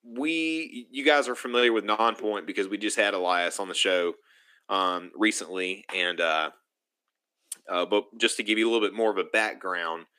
we, you guys are familiar with Nonpoint because we just had Elias on the show um recently and uh, uh but just to give you a little bit more of a background